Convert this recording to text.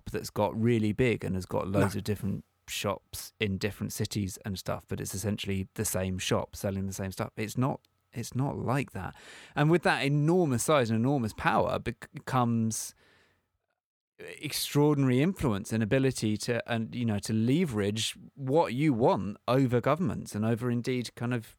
that's got really big and has got loads no. of different shops in different cities and stuff but it's essentially the same shop selling the same stuff it's not it's not like that and with that enormous size and enormous power becomes extraordinary influence and ability to and you know to leverage what you want over governments and over indeed kind of